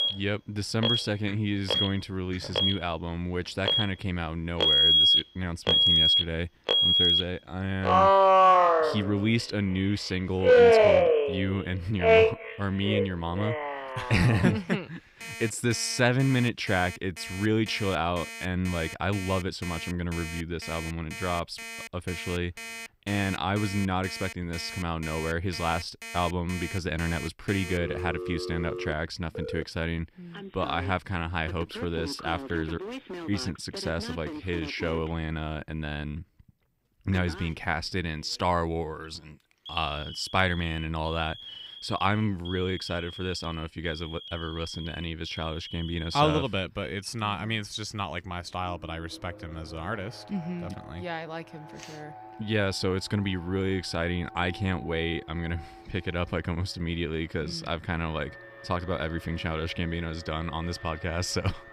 Yep, December second, he is going to release his new album, which that kind of came out of nowhere. This announcement came yesterday on the Thursday, and he released a new single and it's called you and your mom or me and your mama and it's this seven-minute track it's really chilled out and like i love it so much i'm gonna review this album when it drops officially and i was not expecting this to come out of nowhere his last album because the internet was pretty good it had a few standout tracks nothing too exciting yeah. but i have kind of high hopes for this after the recent success of like his show atlanta and then now he's being casted in Star Wars and uh, Spider Man and all that, so I'm really excited for this. I don't know if you guys have w- ever listened to any of his childish Gambino stuff. A little bit, but it's not. I mean, it's just not like my style, but I respect him as an artist, mm-hmm. definitely. Yeah, I like him for sure. Yeah, so it's gonna be really exciting. I can't wait. I'm gonna pick it up like almost immediately because mm-hmm. I've kind of like talked about everything Childish Gambino has done on this podcast, so.